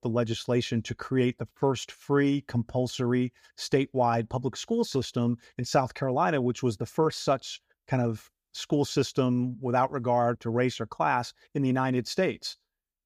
the legislation to create the first free compulsory statewide public school system in South Carolina, which was the first such kind of school system without regard to race or class in the United States.